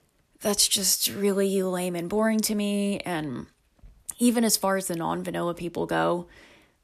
that's just really lame and boring to me and even as far as the non-vanilla people go,